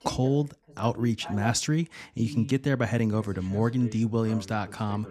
Cold Outreach Mastery, and you can get there by heading over to